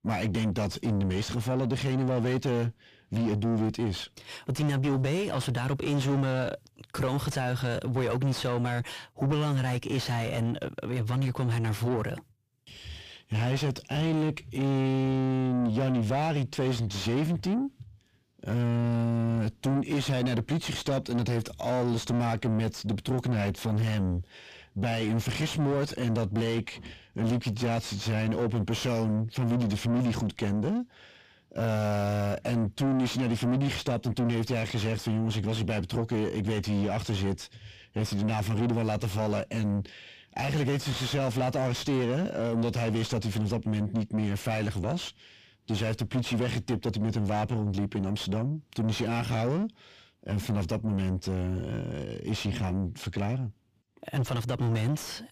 maar ik denk dat in de meeste gevallen degene wel weet wie het doelwit is. Want die Nabio B, als we daarop inzoomen, kroongetuigen, word je ook niet zomaar. Hoe belangrijk is hij en ja, wanneer kwam hij naar voren? Ja, hij is uiteindelijk in januari 2017. Uh, toen is hij naar de politie gestapt en dat heeft alles te maken met de betrokkenheid van hem bij een vergismoord. En dat bleek een liquidatie te zijn op een persoon van wie hij de familie goed kende. Uh, en toen is hij naar die familie gestapt en toen heeft hij eigenlijk gezegd van jongens, ik was hierbij betrokken. Ik weet wie hierachter zit. Heeft hij de naam van Riedewan laten vallen. En eigenlijk heeft hij zichzelf laten arresteren uh, omdat hij wist dat hij vanaf dat moment niet meer veilig was. Dus hij heeft de politie weggetipt dat hij met een wapen rondliep in Amsterdam. Toen is hij aangehouden. En vanaf dat moment uh, is hij gaan verklaren. En vanaf dat moment